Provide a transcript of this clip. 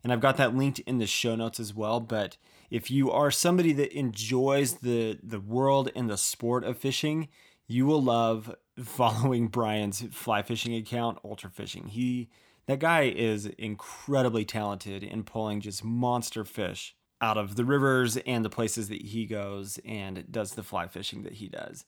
and i've got that linked in the show notes as well but if you are somebody that enjoys the, the world and the sport of fishing you will love following brian's fly fishing account ultra fishing he. That guy is incredibly talented in pulling just monster fish out of the rivers and the places that he goes and does the fly fishing that he does.